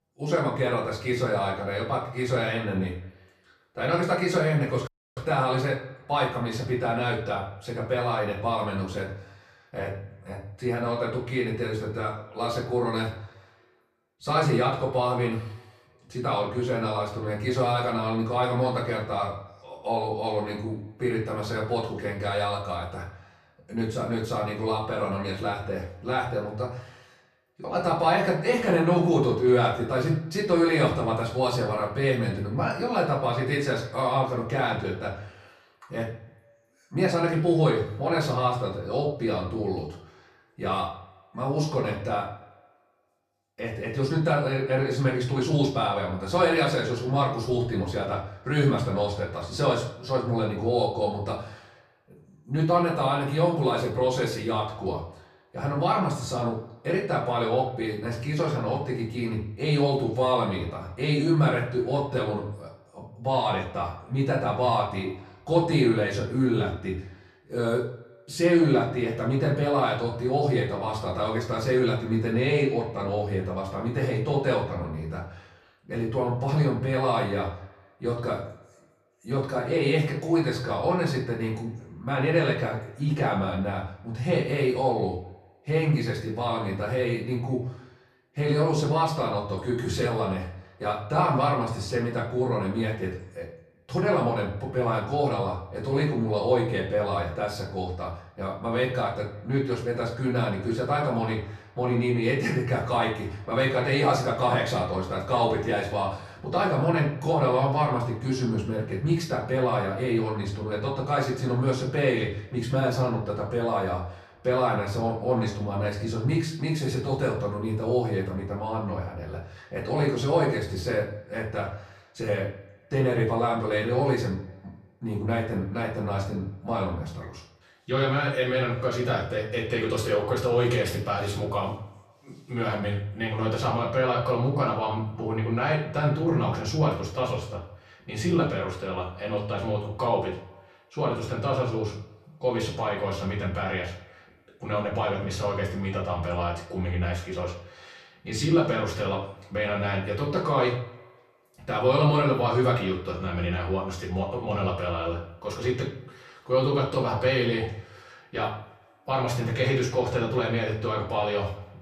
useamman kerran tässä kisoja aikana, jopa kisoja ennen, niin, tai en oikeastaan kisoja ennen, koska tämähän oli se paikka, missä pitää näyttää sekä pelaajien että valmennukset. Et, et siihen on otettu kiinni tietysti, että Lasse Kurronen sai sen jatkopahvin, sitä on kyseenalaistunut ja kisoja aikana oli niin aika monta kertaa ollut, ollut, ollut niin pirittämässä jo potkukenkää jalkaa, että nyt saa, nyt saa, niin mies lähteä, lähteä, mutta jollain tapaa ehkä, ehkä ne nukutut yöt, tai sitten sit on ylijohtava tässä vuosien varrella pehmentynyt, mä jollain tapaa sitten itse asiassa on alkanut kääntyä, että, että mies ainakin puhui monessa haastattelussa, että oppia on tullut, ja mä uskon, että et, et jos nyt esimerkiksi tulisi uusi päivä, se on eri asia, jos Markus Huhtimo sieltä ryhmästä nostettaisiin, niin se olisi se olis mulle niinku ok, mutta nyt annetaan ainakin jonkunlaisen prosessin jatkua. Ja Hän on varmasti saanut erittäin paljon oppia, näissä kisoissa hän ottikin kiinni, ei oltu valmiita, ei ymmärretty ottelun vaadetta, mitä tämä vaatii, kotiyleisö yllätti, öö, se yllätti, että miten pelaajat otti ohjeita vastaan, tai oikeastaan se yllätti, miten ne ei ottanut ohjeita vastaan, miten he ei toteuttanut niitä. Eli tuolla on paljon pelaajia, jotka, jotka ei ehkä kuitenkaan, on ne sitten, niin kuin, mä en ikämään nämä, mutta he ei ollut henkisesti valmiita, he ei, niin heillä ei ollut se vastaanottokyky sellainen, ja tämä on varmasti se, mitä Kurronen mietti, että todella monen pelaajan kohdalla, että oliko mulla oikea pelaaja tässä kohtaa. Ja mä veikkaan, että nyt jos vetäisi kynää, niin kyllä sieltä aika moni, moni nimi, ei tietenkään kaikki. Mä veikkaan, että ei ihan sitä 18, että kaupit jäisi vaan. Mutta aika monen kohdalla on varmasti kysymysmerkki, että miksi tämä pelaaja ei onnistunut. Ja totta kai sitten siinä on myös se peili, miksi mä en saanut tätä pelaajaa pelaa näissä onnistumaan näissä kisoissa. miksi miksi ei se toteuttanut niitä ohjeita, mitä mä annoin hänelle? Että oliko se oikeasti se, että se Tenerifa Lämpöleiri oli se niin kuin näiden, näiden naisten maailmanmestaruus. Joo, ja mä en meinannutkaan sitä, ette, etteikö tuosta joukkueesta oikeasti pääsisi mukaan myöhemmin niin kuin noita samoja pelaajia, jotka ovat mukana, vaan puhun niin tämän turnauksen suoritustasosta, niin sillä perusteella en ottaisi muut kuin kaupit. Suoritusten tasasuus kovissa paikoissa, miten pärjäs, kun ne on ne paikat, missä oikeasti mitataan pelaajat kumminkin näissä kisoissa. Niin sillä perusteella meina näin, ja totta kai, Tämä voi olla monelle vain hyväkin juttu, että nämä meni näin huonosti monella pelaajalle. Koska sitten kun joutuu katsomaan vähän peiliin ja varmasti niitä kehityskohteita tulee mietitty aika paljon,